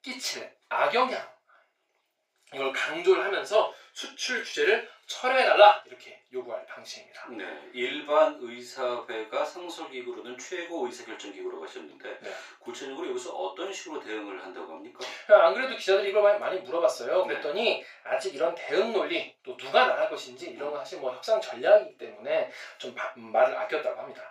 악영향 이걸 강조를 하면서. 수출 규제를 철회해달라 이렇게 요구할 방침입니다 네, 일반 의사회가 상설 기구로는 최고 의사 결정 기구라고 하셨는데 네. 구체적으로 여기서 어떤 식으로 대응을 한다고 합니까? 그냥 안 그래도 기자들이 이걸 많이 물어봤어요. 그랬더니 네. 아직 이런 대응 논리 또 누가 나갈 것인지 이런 건 사실 뭐 협상 전략이기 때문에 좀 바, 말을 아꼈다고 합니다.